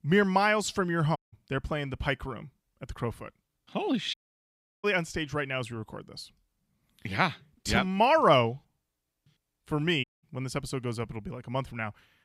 mere miles from your home. They're playing the Pike Room at the Crowfoot. Holy shit. probably on stage right now as we record this. Yeah. Tomorrow, yep. for me, when this episode goes up, it'll be like a month from now